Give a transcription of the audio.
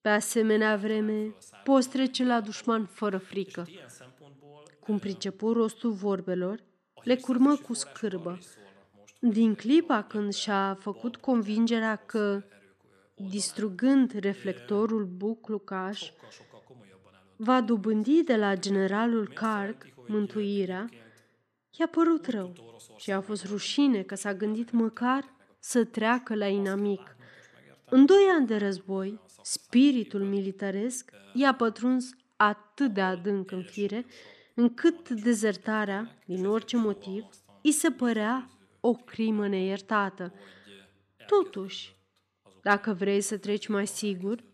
pe asemenea vreme, poți trece la dușman fără frică. Cum pricepul rostul vorbelor, le curmă cu scârbă. Din clipa când și-a făcut convingerea că, distrugând reflectorul buclucaș, va dubândi de la generalul Carg mântuirea, i-a părut rău și a fost rușine că s-a gândit măcar să treacă la inamic. În doi ani de război, spiritul militaresc Ia a pătruns atât de adânc în fire, încât dezertarea, din orice motiv, îi se părea o crimă neiertată. Totuși, dacă vrei să treci mai sigur,